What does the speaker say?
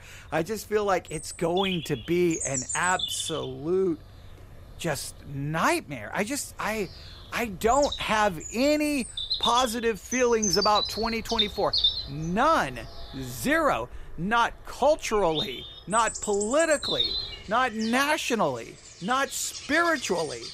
I just feel like it's going to be an absolute just nightmare. I just I I don't have any positive feelings about 2024. None, zero, not culturally, not politically, not nationally, not spiritually,